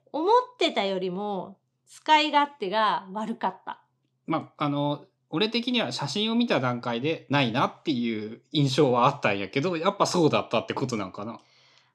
思ってたよりも使い勝手が悪かった。ま、あの、俺的には写真を見た段階でないなっていう印象はあったんやけどやっぱそうだったってことなんかな